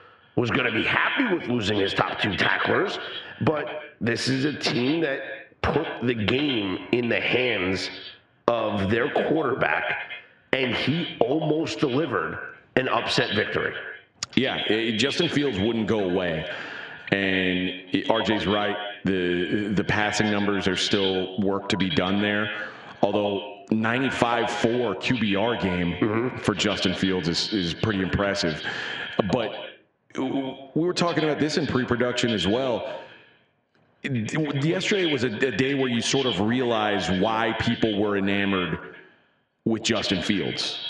was going to be happy with losing his top two tacklers, but this is a team that put the game in the hands of their quarterback and he almost delivered an upset victory. Yeah, it, Justin Fields wouldn't go away, and it, R.J.'s right. the The passing numbers are still work to be done there. Although ninety five four QBR game mm-hmm. for Justin Fields is is pretty impressive. But we were talking about this in pre production as well. Yesterday was a, a day where you sort of realized why people were enamored with Justin Fields